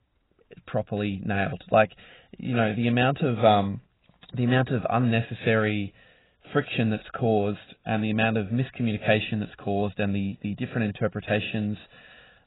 properly nailed like you know the amount of um, the amount of unnecessary friction that's caused and the amount of miscommunication that's caused and the, the different interpretations